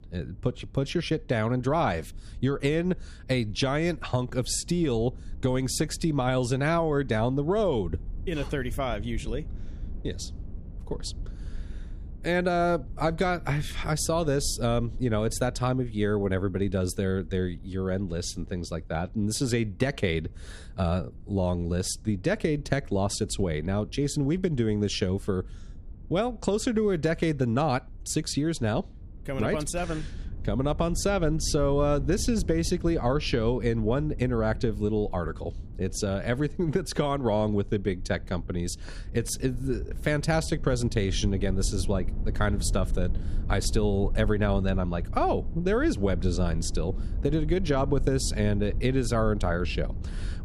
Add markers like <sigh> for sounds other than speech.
Put it put you, puts your shit down and drive. You're in a giant hunk of steel going sixty miles an hour down the road in a thirty five. Usually, <sighs> yes, of course. And uh, I've got I I saw this um you know it's that time of year when everybody does their their year end lists and things like that and this is a decade uh long list the decade tech lost its way now Jason we've been doing this show for well closer to a decade than not six years now coming right? up on seven coming up on seven so uh, this is basically our show in one interactive little article. It's uh, everything that's gone wrong with the big tech companies. It's, it's a fantastic presentation. Again, this is like the kind of stuff that I still, every now and then, I'm like, oh, there is web design still. They did a good job with this, and it is our entire show.